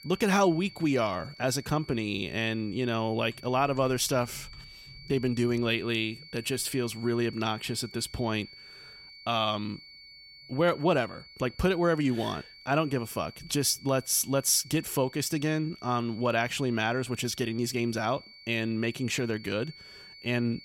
look at how weak we are as a company and you know like a lot of other stuff they've been doing lately that just feels really obnoxious at this point um where whatever like put it wherever you want i don't give a fuck just let's let's get focused again on what actually matters which is getting these games out and making sure they're good and